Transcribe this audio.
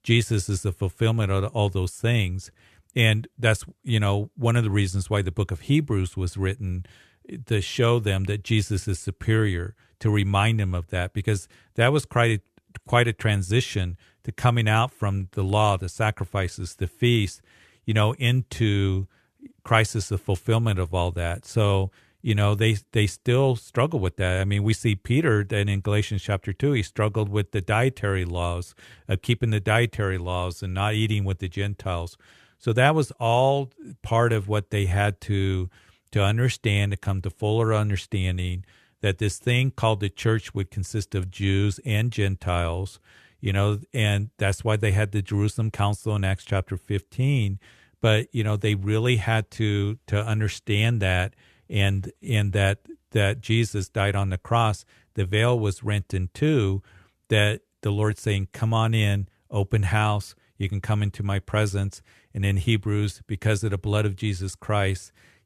jesus is the fulfillment of all those things and that's you know one of the reasons why the book of hebrews was written to show them that jesus is superior to remind them of that because that was quite a quite a transition to coming out from the law the sacrifices the feast you know into Crisis of fulfillment of all that, so you know they they still struggle with that. I mean, we see Peter then in Galatians chapter two, he struggled with the dietary laws uh, keeping the dietary laws and not eating with the Gentiles, so that was all part of what they had to to understand to come to fuller understanding that this thing called the church would consist of Jews and Gentiles, you know, and that's why they had the Jerusalem Council in Acts chapter fifteen. But, you know, they really had to, to understand that and, and that, that Jesus died on the cross. The veil was rent in two that the Lord saying, come on in, open house. You can come into my presence. And in Hebrews, because of the blood of Jesus Christ,